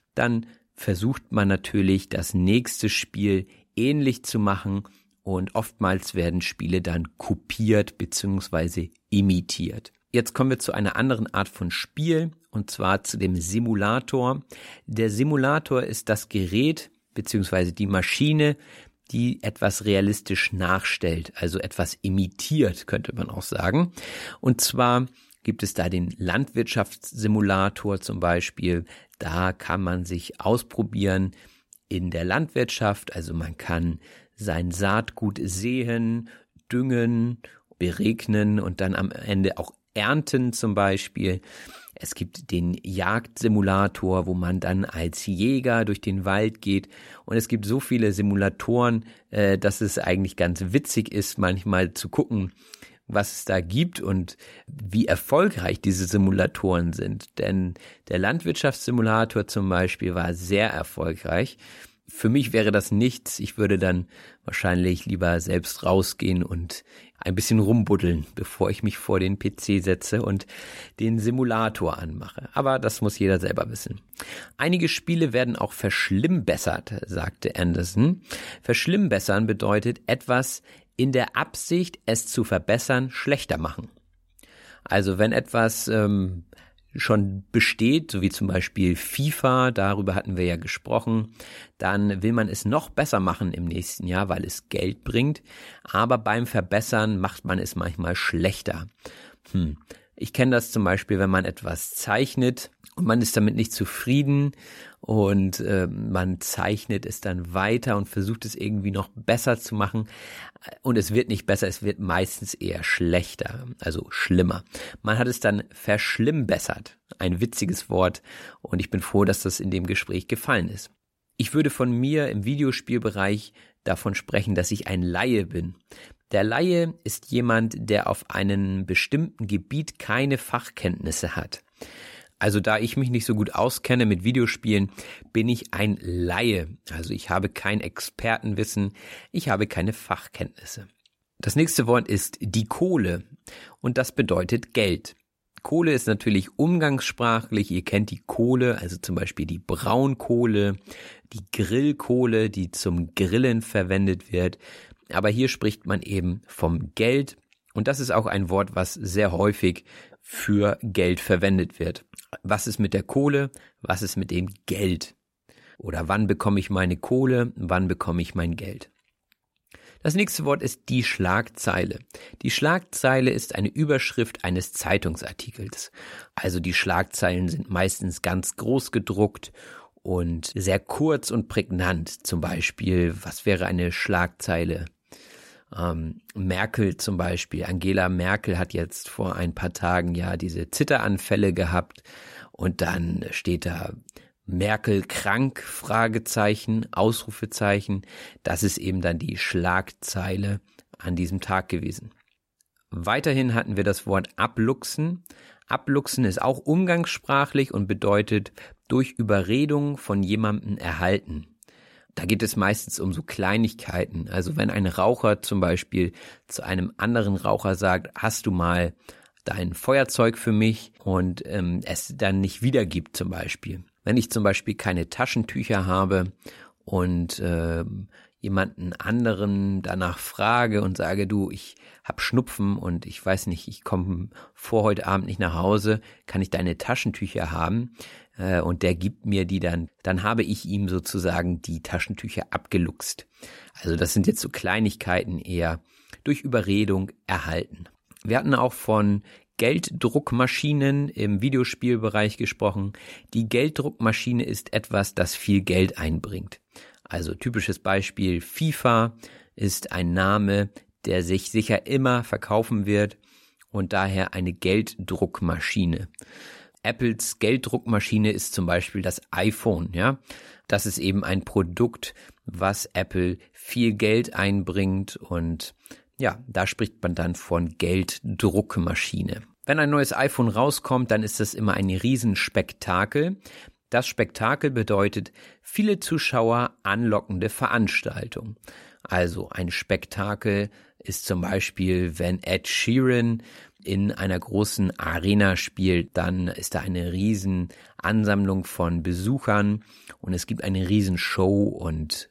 dann versucht man natürlich das nächste Spiel ähnlich zu machen. Und oftmals werden Spiele dann kopiert bzw. imitiert. Jetzt kommen wir zu einer anderen Art von Spiel und zwar zu dem Simulator. Der Simulator ist das Gerät bzw. die Maschine, die etwas realistisch nachstellt, also etwas imitiert, könnte man auch sagen. Und zwar gibt es da den Landwirtschaftssimulator zum Beispiel. Da kann man sich ausprobieren in der Landwirtschaft. Also man kann sein Saatgut sehen, düngen, beregnen und dann am Ende auch. Ernten zum Beispiel. Es gibt den Jagdsimulator, wo man dann als Jäger durch den Wald geht. Und es gibt so viele Simulatoren, dass es eigentlich ganz witzig ist, manchmal zu gucken, was es da gibt und wie erfolgreich diese Simulatoren sind. Denn der Landwirtschaftssimulator zum Beispiel war sehr erfolgreich. Für mich wäre das nichts. Ich würde dann wahrscheinlich lieber selbst rausgehen und ein bisschen rumbuddeln, bevor ich mich vor den PC setze und den Simulator anmache. Aber das muss jeder selber wissen. Einige Spiele werden auch verschlimmbessert, sagte Anderson. Verschlimmbessern bedeutet etwas in der Absicht, es zu verbessern, schlechter machen. Also wenn etwas. Ähm, schon besteht, so wie zum Beispiel FIFA, darüber hatten wir ja gesprochen, dann will man es noch besser machen im nächsten Jahr, weil es Geld bringt, aber beim Verbessern macht man es manchmal schlechter. Hm. Ich kenne das zum Beispiel, wenn man etwas zeichnet und man ist damit nicht zufrieden und äh, man zeichnet es dann weiter und versucht es irgendwie noch besser zu machen und es wird nicht besser, es wird meistens eher schlechter, also schlimmer. Man hat es dann verschlimmbessert, ein witziges Wort und ich bin froh, dass das in dem Gespräch gefallen ist. Ich würde von mir im Videospielbereich davon sprechen, dass ich ein Laie bin. Der Laie ist jemand, der auf einem bestimmten Gebiet keine Fachkenntnisse hat. Also da ich mich nicht so gut auskenne mit Videospielen, bin ich ein Laie. Also ich habe kein Expertenwissen, ich habe keine Fachkenntnisse. Das nächste Wort ist die Kohle und das bedeutet Geld. Kohle ist natürlich umgangssprachlich, ihr kennt die Kohle, also zum Beispiel die Braunkohle, die Grillkohle, die zum Grillen verwendet wird. Aber hier spricht man eben vom Geld. Und das ist auch ein Wort, was sehr häufig für Geld verwendet wird. Was ist mit der Kohle? Was ist mit dem Geld? Oder wann bekomme ich meine Kohle? Wann bekomme ich mein Geld? Das nächste Wort ist die Schlagzeile. Die Schlagzeile ist eine Überschrift eines Zeitungsartikels. Also die Schlagzeilen sind meistens ganz groß gedruckt und sehr kurz und prägnant. Zum Beispiel, was wäre eine Schlagzeile? Merkel zum Beispiel, Angela Merkel hat jetzt vor ein paar Tagen ja diese Zitteranfälle gehabt und dann steht da Merkel krank, Fragezeichen, Ausrufezeichen. Das ist eben dann die Schlagzeile an diesem Tag gewesen. Weiterhin hatten wir das Wort abluxen Abluxen ist auch umgangssprachlich und bedeutet durch Überredung von jemandem erhalten da geht es meistens um so kleinigkeiten also wenn ein raucher zum beispiel zu einem anderen raucher sagt hast du mal dein feuerzeug für mich und ähm, es dann nicht wiedergibt zum beispiel wenn ich zum beispiel keine taschentücher habe und ähm, jemanden anderen danach frage und sage du, ich habe Schnupfen und ich weiß nicht, ich komme vor heute Abend nicht nach Hause, kann ich deine Taschentücher haben und der gibt mir die dann, dann habe ich ihm sozusagen die Taschentücher abgeluxst. Also das sind jetzt so Kleinigkeiten eher durch Überredung erhalten. Wir hatten auch von Gelddruckmaschinen im Videospielbereich gesprochen. Die Gelddruckmaschine ist etwas, das viel Geld einbringt. Also, typisches Beispiel FIFA ist ein Name, der sich sicher immer verkaufen wird und daher eine Gelddruckmaschine. Apples Gelddruckmaschine ist zum Beispiel das iPhone, ja. Das ist eben ein Produkt, was Apple viel Geld einbringt und ja, da spricht man dann von Gelddruckmaschine. Wenn ein neues iPhone rauskommt, dann ist das immer ein Riesenspektakel. Das Spektakel bedeutet viele Zuschauer anlockende Veranstaltungen. Also ein Spektakel ist zum Beispiel, wenn Ed Sheeran in einer großen Arena spielt, dann ist da eine riesen Ansammlung von Besuchern und es gibt eine riesen Show und